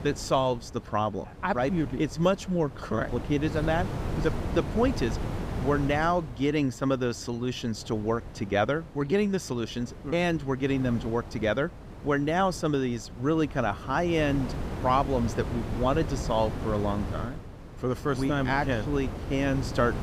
that solves the problem. I, right? It's much more complicated correct. than that. It's, the the point is we're now getting some of those solutions to work together. We're getting the solutions right. and we're getting them to work together. We're now some of these really kind of high end Problems that we've wanted to solve for a long time, for the first we time, we actually can. can start